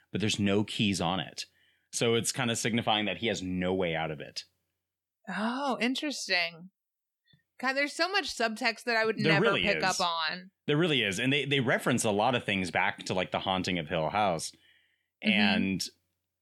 but there's no keys on it. So it's kind of signifying that he has no way out of it. Oh, interesting. God, there's so much subtext that I would there never really pick is. up on. There really is. And they, they reference a lot of things back to like the haunting of Hill House. And